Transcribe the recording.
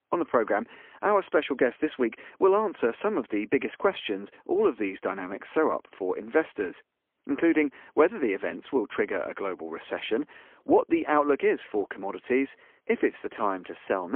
On the programme, our special guest this week will answer some of the biggest questions all of these dynamics throw up for investors, including whether the events will trigger a global recession, what the outlook is for commodities, if it's the time to sell